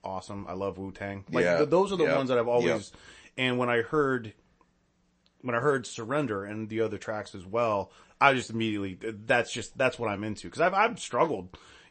awesome i love wu-tang like yeah. those are the yeah. ones that i've always yeah. And when I heard when I heard surrender and the other tracks as well I just immediately that's just that's what I'm into because I've, I've struggled